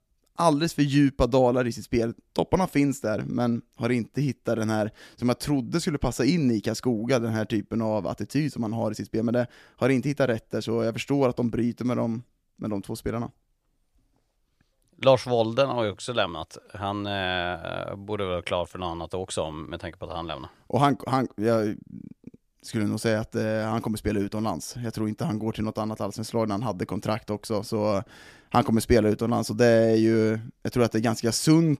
Alldeles för djupa dalar i sitt spel Topparna finns där, men har inte hittat den här Som jag trodde skulle passa in i Karlskoga, den här typen av attityd som man har i sitt spel Men det har inte hittat rätt där, så jag förstår att de bryter med dem Med de två spelarna Lars Wolden har ju också lämnat Han eh, borde väl vara klar för något annat också med tanke på att han lämnar Och han, han, ja, skulle nog säga att eh, han kommer spela utomlands. Jag tror inte han går till något annat allsvensklag när han hade kontrakt också, så han kommer spela utomlands. Och det är ju, jag tror att det är ganska